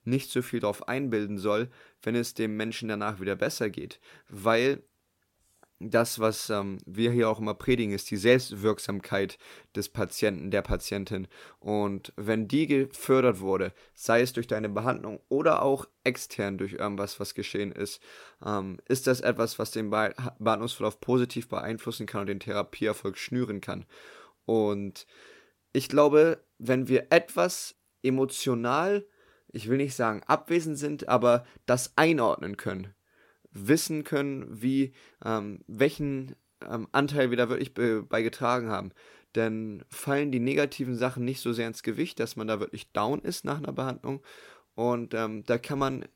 nicht so viel darauf einbilden soll, wenn es dem Menschen danach wieder besser geht, weil... Das, was ähm, wir hier auch immer predigen, ist die Selbstwirksamkeit des Patienten, der Patientin. Und wenn die gefördert wurde, sei es durch deine Behandlung oder auch extern durch irgendwas, was geschehen ist, ähm, ist das etwas, was den Be- Behandlungsverlauf positiv beeinflussen kann und den Therapieerfolg schnüren kann. Und ich glaube, wenn wir etwas emotional, ich will nicht sagen abwesend sind, aber das einordnen können, wissen können, wie ähm, welchen ähm, Anteil wir da wirklich be- beigetragen haben, denn fallen die negativen Sachen nicht so sehr ins Gewicht, dass man da wirklich down ist nach einer Behandlung und ähm, da kann man